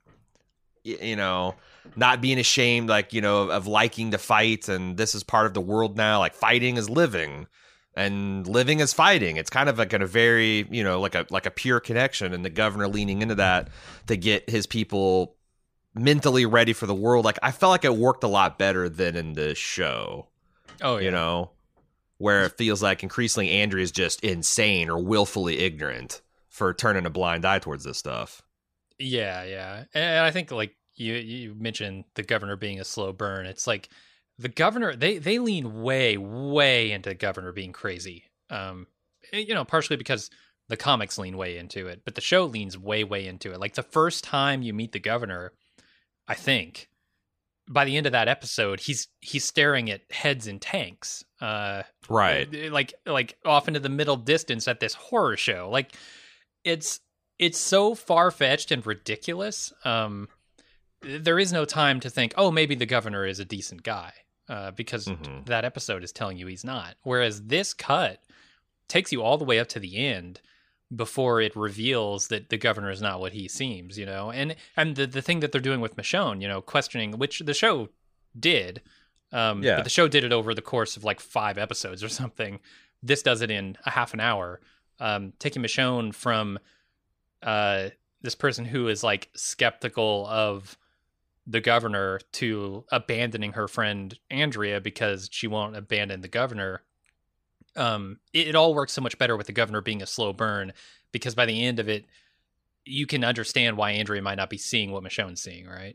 you know, not being ashamed, like you know, of, of liking to fight, and this is part of the world now. Like fighting is living, and living is fighting. It's kind of like a very, you know, like a like a pure connection. And the governor leaning into that to get his people mentally ready for the world. Like I felt like it worked a lot better than in the show. Oh, yeah. you know, where it feels like increasingly, Andrew is just insane or willfully ignorant for turning a blind eye towards this stuff. Yeah, yeah, and I think like. You, you mentioned the governor being a slow burn it's like the governor they they lean way way into the governor being crazy um you know partially because the comics lean way into it but the show leans way way into it like the first time you meet the governor I think by the end of that episode he's he's staring at heads in tanks uh right like like off into the middle distance at this horror show like it's it's so far-fetched and ridiculous um. There is no time to think. Oh, maybe the governor is a decent guy, uh, because mm-hmm. that episode is telling you he's not. Whereas this cut takes you all the way up to the end before it reveals that the governor is not what he seems. You know, and and the the thing that they're doing with Michonne, you know, questioning, which the show did, um, yeah. but the show did it over the course of like five episodes or something. This does it in a half an hour, um, taking Michonne from uh, this person who is like skeptical of. The governor to abandoning her friend Andrea because she won't abandon the governor. Um, it, it all works so much better with the governor being a slow burn because by the end of it, you can understand why Andrea might not be seeing what Michonne's seeing,